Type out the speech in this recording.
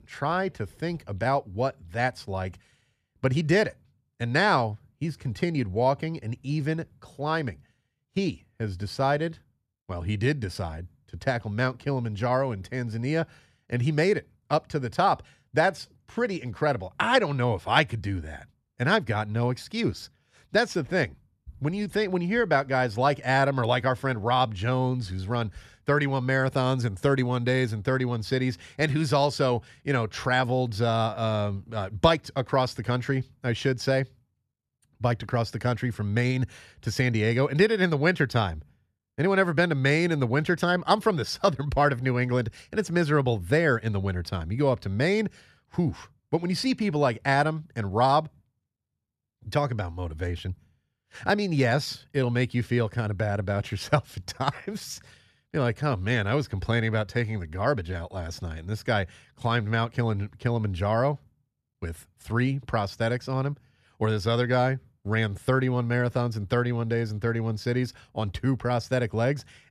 try to think about what that's like. But he did it. And now he's continued walking and even climbing. He has decided, well, he did decide to tackle Mount Kilimanjaro in Tanzania, and he made it. Up to the top, that's pretty incredible. I don't know if I could do that. And I've got no excuse. That's the thing. When you think, when you hear about guys like Adam or like our friend Rob Jones, who's run 31 marathons in 31 days in 31 cities, and who's also, you know, traveled uh, uh, uh, biked across the country, I should say, biked across the country from Maine to San Diego and did it in the wintertime. Anyone ever been to Maine in the wintertime? I'm from the southern part of New England and it's miserable there in the wintertime. You go up to Maine, whew. But when you see people like Adam and Rob, talk about motivation. I mean, yes, it'll make you feel kind of bad about yourself at times. You're like, oh man, I was complaining about taking the garbage out last night and this guy climbed Mount Kilimanjaro with three prosthetics on him, or this other guy. Ran 31 marathons in 31 days in 31 cities on two prosthetic legs,